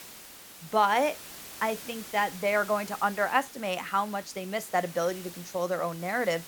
But I think that they're going to underestimate how much they miss that ability to control their own narrative